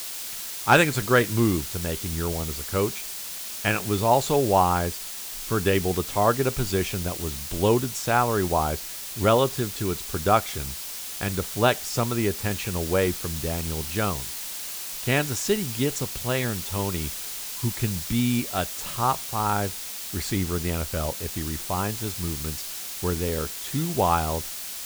i think it's a great move to make in year one as a coach and it was also wise for Dable to target a position that was bloated salary wise relative to its production and deflect some of the attention away from Daniel Jones. Kansas City gets a player in Tony who can be a top five receiver in the NFL if he refines his movements where they are too wild